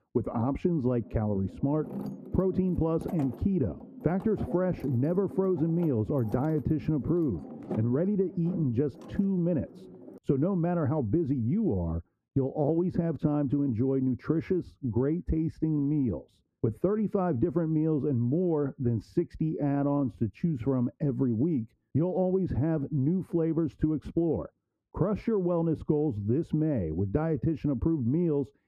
with options like Calorie Smart, Protein Plus, and Keto. Factors Fresh, Never Frozen Meals are dietitian approved and ready to eat in just two minutes. So no matter how busy you are, you'll always have time to enjoy nutritious, great tasting meals. With 35 different meals and more than 60 add ons to choose from every week, you'll always have new flavors to explore. Crush your wellness goals this May with dietitian approved meals